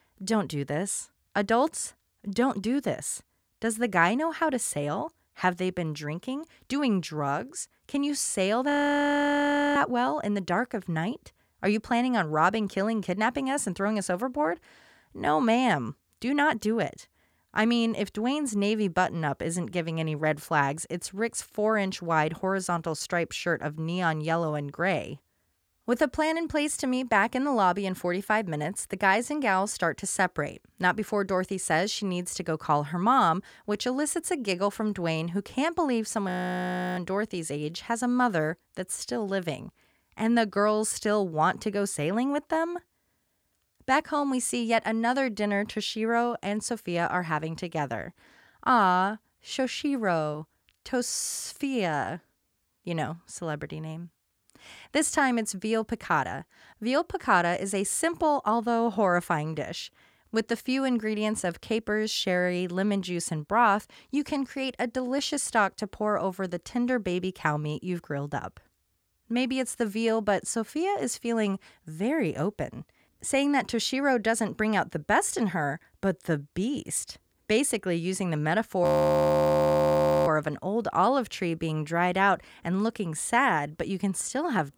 don't do this. Adults, don't do this. Does the guy know how to sail? Have they been drinking? Doing drugs? Can you sail that well in the dark of night? Are you planning on robbing, killing, kidnapping us, and throwing us overboard? No, ma'am, do not do it i mean if duane's navy button-up isn't giving any red flags it's rick's four-inch-wide horizontal striped shirt of neon yellow and gray. with a plan in place to meet back in the lobby in forty five minutes the guys and gals start to separate not before dorothy says she needs to go call her mom which elicits a giggle from duane who can't believe someone dorothy's age has a mother that's still living and the girls still want to go sailing with them. Back home, we see yet another dinner Toshiro and Sophia are having together. Ah, Shoshiro, Tosfia, you know, celebrity name. This time it's veal piccata. Veal piccata is a simple, although horrifying dish. With the few ingredients of capers, sherry, lemon juice, and broth, you can create a delicious stock to pour over the tender baby cow meat you've grilled up. Maybe it's the veal, but Sophia is feeling very open saying that toshiro doesn't bring out the best in her but the beast basically using the metaphor of an old olive tree being dried out and looking sad but you can still have